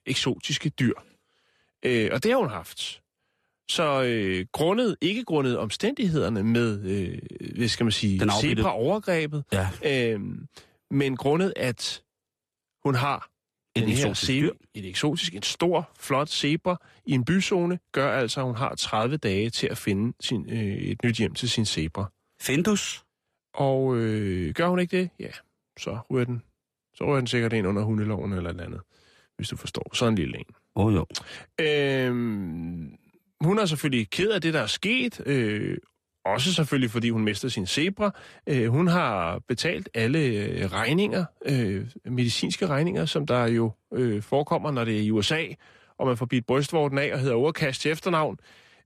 eksotiske dyr. Øh, og det har hun haft. Så øh, grundet, ikke grundet omstændighederne med, øh, hvad skal man sige, eller overgrebet, ja. øh, men grundet, at hun har en eksotisk En eksotisk, en stor, flot zebra i en byzone, gør altså, at hun har 30 dage til at finde sin, øh, et nyt hjem til sin zebra. findus Og øh, gør hun ikke det? Ja, så rører den. den sikkert en under hundeloven eller et andet, hvis du forstår. Sådan en lille en. Åh oh, jo. Ja. Øh, hun er selvfølgelig ked af det, der er sket. Øh, også selvfølgelig, fordi hun mister sin zebra. Øh, hun har betalt alle regninger, øh, medicinske regninger, som der jo øh, forekommer, når det er i USA, og man får bidt brystvorten af og hedder overkast til efternavn.